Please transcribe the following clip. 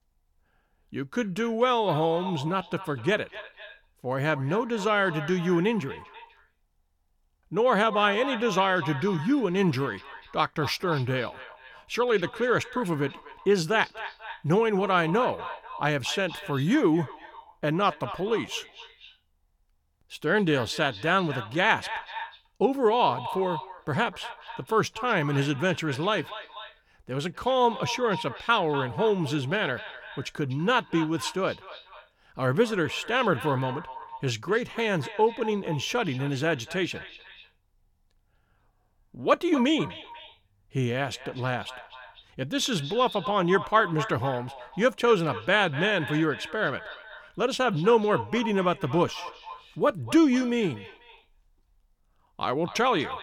You could do well, Holmes, not to forget it, for I have no desire to do you an injury. Nor have I any desire to do you an injury, Dr. Sterndale. Surely the clearest proof of it is that, knowing what I know, I have sent for you and not the police. Sterndale sat down with a gasp, overawed for perhaps the first time in his adventurous life. There was a calm assurance of power in Holmes's manner. Which could not be withstood. Our visitor stammered for a moment, his great hands opening and shutting in his agitation. What do you mean? he asked at last. If this is bluff upon your part, Mr. Holmes, you have chosen a bad man for your experiment. Let us have no more beating about the bush. What do you mean? I will tell you,